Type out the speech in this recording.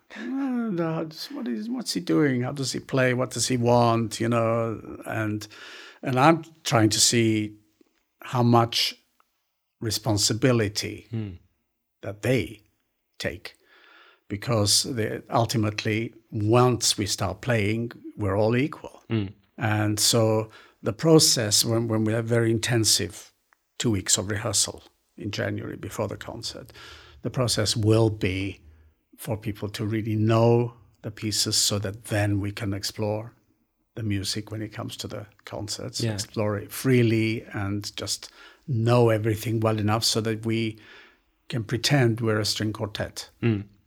and, uh, what is? What's he doing? How does he play? What does he want? You know?" And and I'm trying to see how much. Responsibility hmm. that they take because they ultimately, once we start playing, we're all equal. Hmm. And so, the process when, when we have very intensive two weeks of rehearsal in January before the concert, the process will be for people to really know the pieces so that then we can explore the music when it comes to the concerts, yeah. explore it freely and just. Know everything well enough so that we can pretend we're a string quartet. Mm.